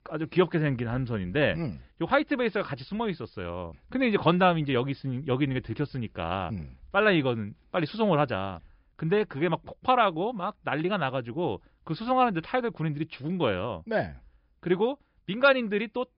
아주 귀엽게 생긴 함 선인데, 이 음. 화이트 베이스가 같이 숨어 있었어요. 근데 이제 건담이 이제 여기 있으니, 여기 있는 게 들켰으니까, 음. 빨리 이거는, 빨리 수송을 하자. 근데 그게 막 폭발하고 막 난리가 나가지고, 그 수송하는데 타야 될 군인들이 죽은 거예요. 네. 그리고 민간인들이 또